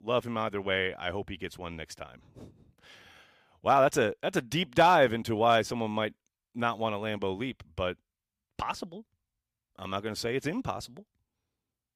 love him either way i hope he gets one next time wow that's a that's a deep dive into why someone might not want a lambo leap but possible i'm not gonna say it's impossible